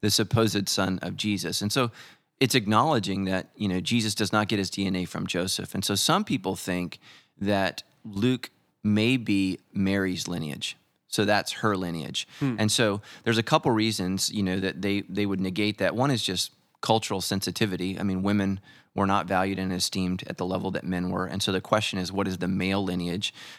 the supposed son of jesus and so it's acknowledging that you know jesus does not get his dna from joseph and so some people think that luke may be mary 's lineage, so that 's her lineage, hmm. and so there's a couple reasons you know that they they would negate that one is just cultural sensitivity. I mean women were not valued and esteemed at the level that men were and so the question is what is the male lineage